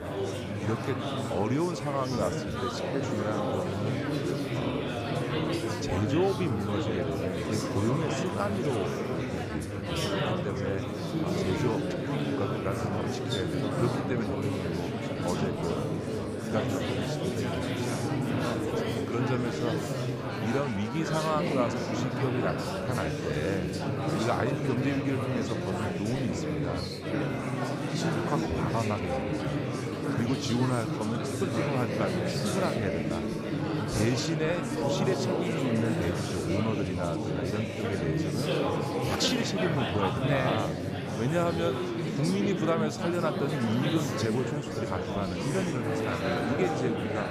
이렇게 어려운 상황이 왔을 때 제일 중요한 것은 어, 제조업이 무너지게 되면 이게 고용의 쓰나미로 오게 돼 있거든요. 그렇기 네. 때문에 어, 제조업 특히 국가 기관산업을 지켜야 되고 그렇기 네. 때문에 대통령도 어제 그기관산업 어, 반드시 지켰다 이렇게 하지 한거 아니겠습니까? 네. 그런 점에서. 이런 위기 상황이 와서 부시 기업이 나타날 때 우리가 아 f 경제 위기를 통해서 거둔 교훈이 있습니다 신속하고 과감하게 해야 된다 음. 그리고 지원할 거면 찔끔찔끔하지 말고 충분하게 해야 된다 대신에 부실의 책임이 있는 대주주 오너들이라든가 이런 쪽에 대해서는 확실히 책임을 물어야 된다 네. 왜냐하면 국민이 부담해서 살려놨더니 이익은 재벌 총수들이 가져가는 이런 일을 해서는 안 된다 이게 이제 우리가